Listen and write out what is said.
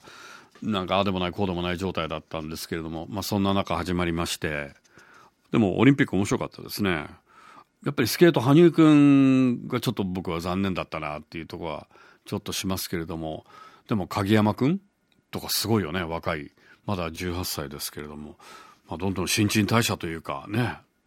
なんかああでもないこうでもない状態だったんですけれどもまあそんな中始まりましてでもオリンピック面白かったですねやっぱりスケート羽生くんがちょっと僕は残念だったなっていうところはちょっとしますけれども。でも鍵山君とかすごいよね若いまだ18歳ですけれども、まあ、どんどん新陳代謝というか、ね